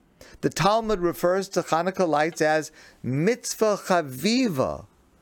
The Talmud refers to Hanukkah lights as mitzvah chaviva,